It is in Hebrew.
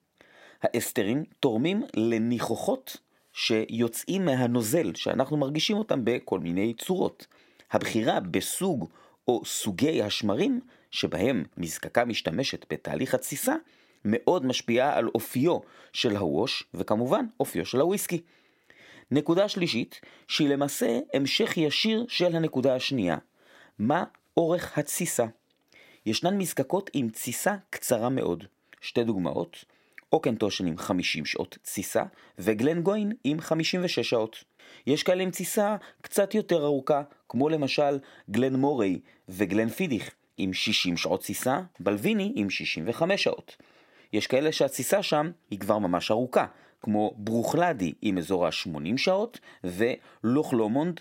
האסתרים תורמים לניחוחות שיוצאים מהנוזל שאנחנו מרגישים אותם בכל מיני צורות. הבחירה בסוג או סוגי השמרים שבהם נזקקה משתמשת בתהליך התסיסה מאוד משפיעה על אופיו של הווש וכמובן אופיו של הוויסקי. נקודה שלישית, שהיא למעשה המשך ישיר של הנקודה השנייה. מה אורך התסיסה? ישנן מזקקות עם תסיסה קצרה מאוד. שתי דוגמאות, אוקנטושן עם 50 שעות תסיסה, וגלן גוין עם 56 שעות. יש כאלה עם תסיסה קצת יותר ארוכה, כמו למשל גלן מורי וגלן פידיך עם 60 שעות תסיסה, בלוויני עם 65 שעות. יש כאלה שהתסיסה שם היא כבר ממש ארוכה. כמו ברוכלאדי עם אזור ה-80 שעות ולוכלומונד